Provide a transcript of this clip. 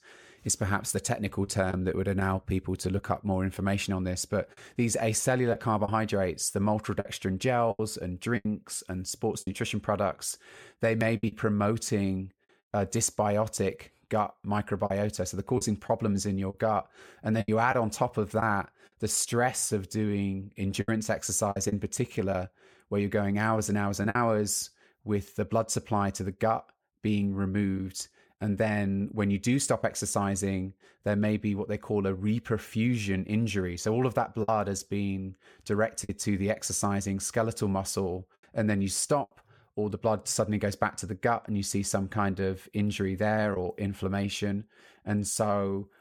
is perhaps the technical term that would allow people to look up more information on this. But these acellular carbohydrates, the maltodextrin gels and drinks and sports nutrition products, they may be promoting a dysbiotic. Gut microbiota. So they're causing problems in your gut. And then you add on top of that the stress of doing endurance exercise in particular, where you're going hours and hours and hours with the blood supply to the gut being removed. And then when you do stop exercising, there may be what they call a reperfusion injury. So all of that blood has been directed to the exercising skeletal muscle. And then you stop or the blood suddenly goes back to the gut and you see some kind of injury there or inflammation and so